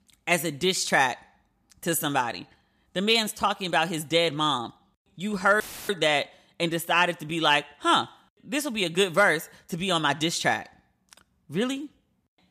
as a diss track to somebody. The man's talking about his dead mom. You heard that and decided to be like, huh, this will be a good verse to be on my diss track. Really?